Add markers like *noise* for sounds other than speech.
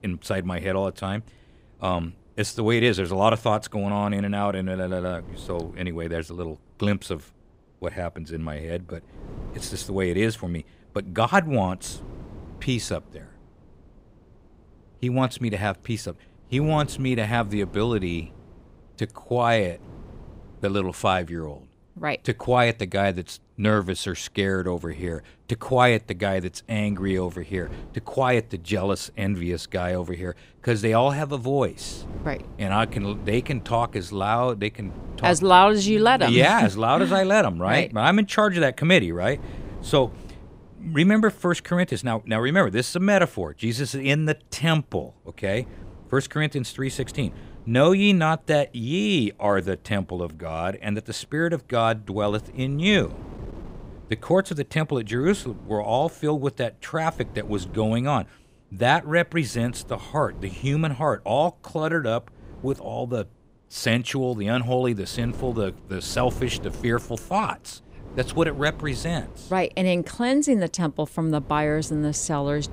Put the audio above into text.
inside my head all the time. Um, it's the way it is. There's a lot of thoughts going on in and out, and da, da, da, da. so anyway, there's a little glimpse of what happens in my head, but it's just the way it is for me. But God wants peace up there. He wants me to have peace up. He wants me to have the ability to quiet the little five-year-old right to quiet the guy that's nervous or scared over here to quiet the guy that's angry over here to quiet the jealous envious guy over here cuz they all have a voice right and i can they can talk as loud they can talk as loud as you let them yeah *laughs* as loud as i let them right but right. i'm in charge of that committee right so remember first corinthians now now remember this is a metaphor jesus is in the temple okay first corinthians 316 Know ye not that ye are the temple of God and that the Spirit of God dwelleth in you? The courts of the temple at Jerusalem were all filled with that traffic that was going on. That represents the heart, the human heart, all cluttered up with all the sensual, the unholy, the sinful, the, the selfish, the fearful thoughts. That's what it represents. Right. And in cleansing the temple from the buyers and the sellers,